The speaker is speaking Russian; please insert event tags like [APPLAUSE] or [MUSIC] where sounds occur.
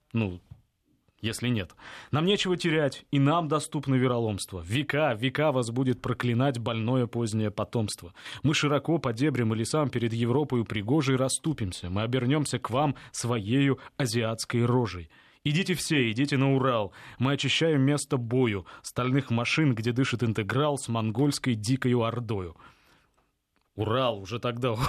ну, если нет, нам нечего терять, и нам доступно вероломство. Века, века, вас будет проклинать больное позднее потомство. Мы широко подебрем и лесам перед Европою Пригожей расступимся. Мы обернемся к вам своею азиатской рожей. Идите все, идите на Урал. Мы очищаем место бою стальных машин, где дышит интеграл, с монгольской дикою ордою. Урал уже тогда. [LAUGHS]